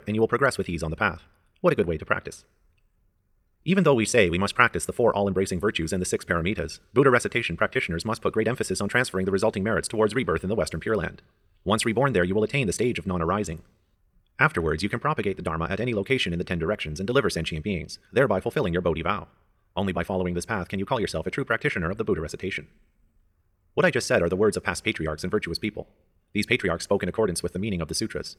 and you will progress with ease on the path. What a good way to practice! Even though we say we must practice the four all embracing virtues and the six paramitas, Buddha recitation practitioners must put great emphasis on transferring the resulting merits towards rebirth in the Western Pure Land. Once reborn there, you will attain the stage of non arising. Afterwards, you can propagate the Dharma at any location in the ten directions and deliver sentient beings, thereby fulfilling your Bodhi vow. Only by following this path can you call yourself a true practitioner of the Buddha recitation. What I just said are the words of past patriarchs and virtuous people. These patriarchs spoke in accordance with the meaning of the sutras.